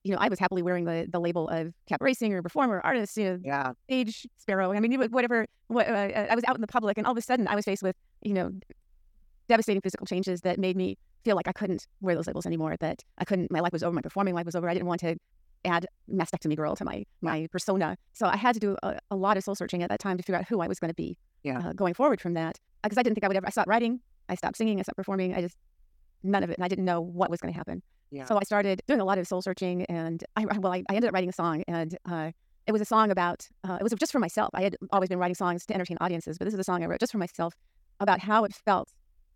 you know I was happily wearing the the label of cap racing or performer artist you know yeah age sparrow i mean you whatever what uh, uh, i was out in the public and all of a sudden i was faced with you know devastating physical changes that made me feel like i couldn't wear those labels anymore that I couldn't my life was over, my performing life was over. I didn't want to add mastectomy girl to my my yeah. persona, so I had to do a a lot of soul searching at that time to figure out who I was going to be, yeah uh, going forward from that because I, I didn't think I would ever I stopped writing, I stopped singing, I stopped performing. I just none of it, and I didn't know what was going to happen. Yeah. so i started doing a lot of soul searching and i well i i ended up writing a song and uh it was a song about uh it was just for myself i had always been writing songs to entertain audiences but this is a song i wrote just for myself about how it felt